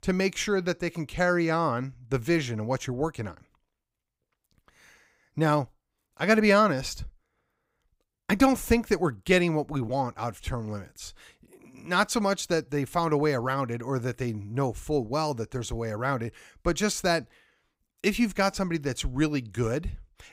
to make sure that they can carry on the vision and what you're working on. Now, I got to be honest, I don't think that we're getting what we want out of term limits. Not so much that they found a way around it or that they know full well that there's a way around it, but just that if you've got somebody that's really good,